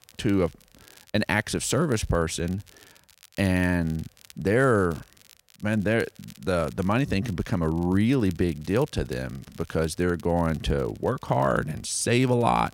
to a, an acts of service person and they're. Man, the the money thing can become a really big deal to them because they're going to work hard and save a lot,